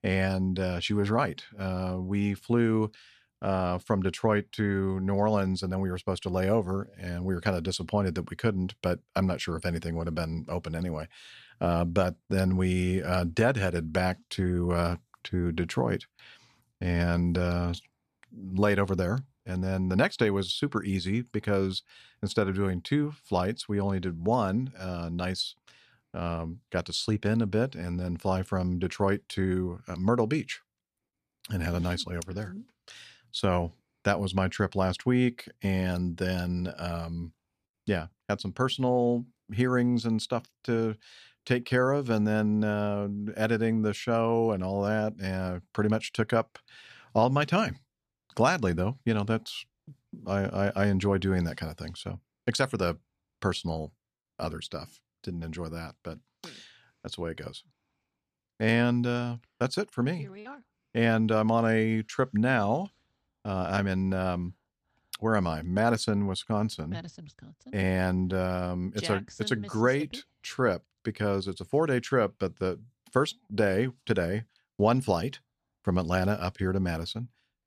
and uh, she was right. Uh, we flew. Uh, from Detroit to New Orleans, and then we were supposed to lay over, and we were kind of disappointed that we couldn't. But I'm not sure if anything would have been open anyway. Uh, but then we uh, deadheaded back to uh, to Detroit and uh, laid over there. And then the next day was super easy because instead of doing two flights, we only did one. Uh, nice, um, got to sleep in a bit, and then fly from Detroit to uh, Myrtle Beach and had a nice layover there. So that was my trip last week. And then, um, yeah, had some personal hearings and stuff to take care of. And then uh, editing the show and all that uh, pretty much took up all my time. Gladly, though, you know, that's, I, I enjoy doing that kind of thing. So, except for the personal other stuff, didn't enjoy that, but that's the way it goes. And uh, that's it for me. Here we are. And I'm on a trip now. Uh, I'm in, um, where am I? Madison, Wisconsin. Madison, Wisconsin. And um, it's, Jackson, a, it's a great trip because it's a four day trip. But the first day today, one flight from Atlanta up here to Madison.